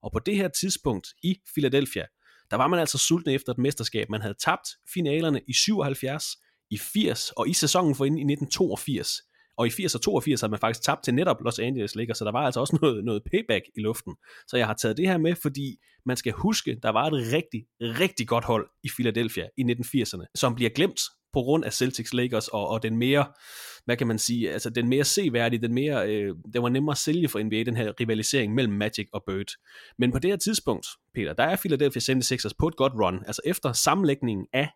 og på det her tidspunkt i Philadelphia, der var man altså sultne efter et mesterskab. Man havde tabt finalerne i 77, i 80 og i sæsonen for ind i 1982. Og i 80 og 82 havde man faktisk tabt til netop Los Angeles Lakers, så der var altså også noget, noget payback i luften. Så jeg har taget det her med, fordi man skal huske, der var et rigtig, rigtig godt hold i Philadelphia i 1980'erne, som bliver glemt på grund af Celtics Lakers og, og, den mere, hvad kan man sige, altså den mere seværdige, den mere, øh, der var nemmere at sælge for NBA, den her rivalisering mellem Magic og Bird. Men på det her tidspunkt, Peter, der er Philadelphia 76ers på et godt run, altså efter samlægningen af